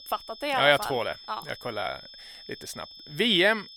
det i ja, alla fall. Ja, jag tror det. Ja. Jag kollar lite snabbt. VM